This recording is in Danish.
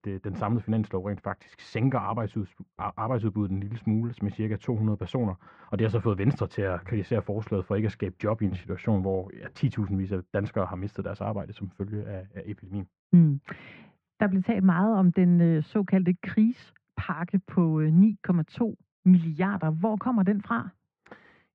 den samlede finanslov rent faktisk sænker arbejdsudbuddet en lille smule med ca. 200 personer. Og det har så fået Venstre til at kritisere forslaget for ikke at skabe job i en situation, hvor 10.000 vis af danskere har mistet deres arbejde som følge af epidemien. Mm. Der blev talt meget om den såkaldte krispakke på 9,2 milliarder. Hvor kommer den fra?